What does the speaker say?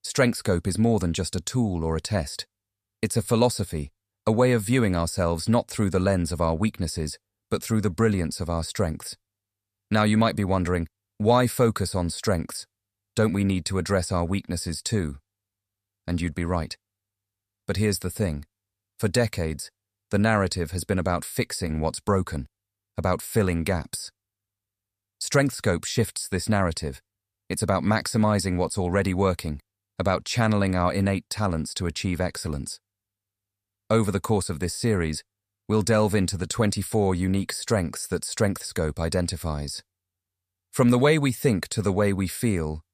StrengthScope is more than just a tool or a test. It's a philosophy, a way of viewing ourselves not through the lens of our weaknesses, but through the brilliance of our strengths. Now you might be wondering, why focus on strengths? Don't we need to address our weaknesses too? And you'd be right. But here's the thing for decades, the narrative has been about fixing what's broken, about filling gaps. StrengthScope shifts this narrative. It's about maximizing what's already working, about channeling our innate talents to achieve excellence. Over the course of this series, we'll delve into the 24 unique strengths that StrengthScope identifies. From the way we think to the way we feel,